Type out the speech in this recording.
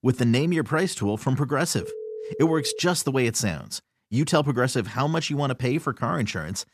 with the Name Your Price tool from Progressive. It works just the way it sounds. You tell Progressive how much you want to pay for car insurance,